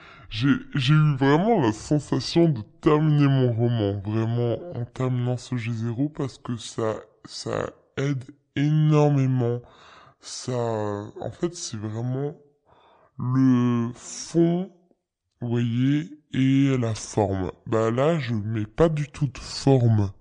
J'ai, j'ai eu vraiment la sensation de terminer mon roman, vraiment en terminant ce G0, parce que ça ça aide énormément. Ça En fait, c'est vraiment le fond voyez et la forme. Bah là, je mets pas du tout de forme